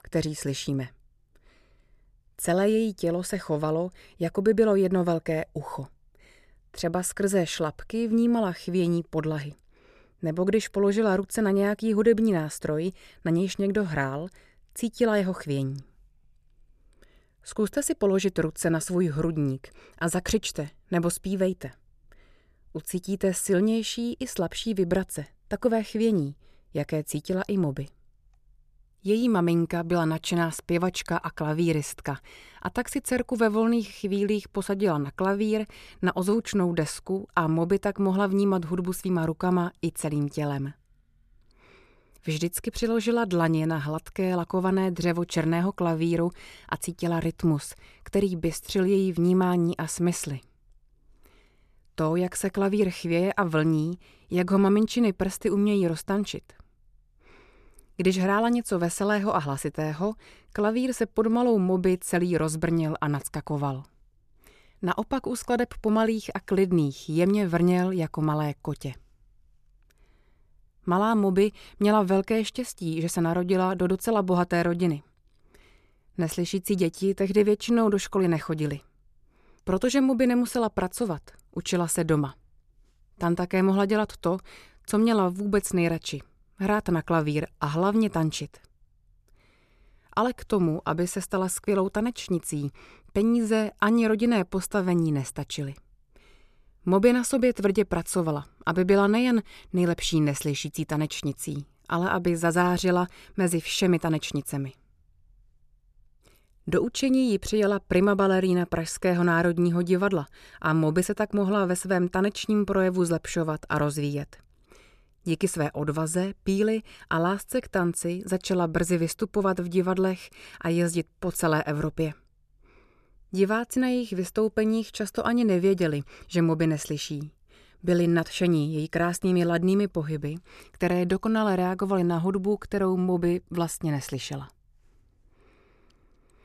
kteří slyšíme. Celé její tělo se chovalo, jako by bylo jedno velké ucho. Třeba skrze šlapky vnímala chvění podlahy. Nebo když položila ruce na nějaký hudební nástroj, na nějž někdo hrál, cítila jeho chvění. Zkuste si položit ruce na svůj hrudník a zakřičte, nebo zpívejte. Ucítíte silnější i slabší vibrace, takové chvění, jaké cítila i Moby. Její maminka byla nadšená zpěvačka a klavíristka. A tak si dcerku ve volných chvílích posadila na klavír, na ozoučnou desku a moby tak mohla vnímat hudbu svýma rukama i celým tělem. Vždycky přiložila dlaně na hladké lakované dřevo černého klavíru a cítila rytmus, který bystřil její vnímání a smysly. To, jak se klavír chvěje a vlní, jak ho maminčiny prsty umějí roztančit, když hrála něco veselého a hlasitého, klavír se pod malou moby celý rozbrnil a nadskakoval. Naopak u skladeb pomalých a klidných jemně vrněl jako malé kotě. Malá moby měla velké štěstí, že se narodila do docela bohaté rodiny. Neslyšící děti tehdy většinou do školy nechodily, Protože moby nemusela pracovat, učila se doma. Tam také mohla dělat to, co měla vůbec nejradši Hrát na klavír a hlavně tančit. Ale k tomu, aby se stala skvělou tanečnicí, peníze ani rodinné postavení nestačily. Moby na sobě tvrdě pracovala, aby byla nejen nejlepší neslyšící tanečnicí, ale aby zazářila mezi všemi tanečnicemi. Do učení ji přijela prima balerína Pražského národního divadla a Moby se tak mohla ve svém tanečním projevu zlepšovat a rozvíjet. Díky své odvaze, píly a lásce k tanci začala brzy vystupovat v divadlech a jezdit po celé Evropě. Diváci na jejich vystoupeních často ani nevěděli, že moby neslyší. Byli nadšení její krásnými ladnými pohyby, které dokonale reagovaly na hudbu, kterou moby vlastně neslyšela.